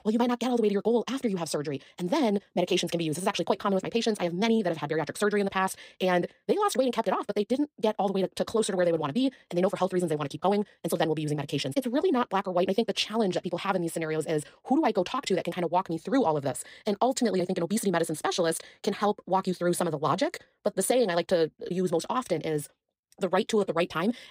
Well, you might not get all the way to your goal after you have surgery, and then medications can be used. This is actually quite common with my patients. I have many that have had bariatric surgery in the past, and they lost weight and kept it off, but they didn't get all the way to, to closer to where they would want to be. And they know for health reasons they want to keep going, and so then we'll be using medications. It's really not black or white. And I think the challenge that people have in these scenarios is. Who do I go talk to that can kind of walk me through all of this? And ultimately, I think an obesity medicine specialist can help walk you through some of the logic. But the saying I like to use most often is the right tool at the right time.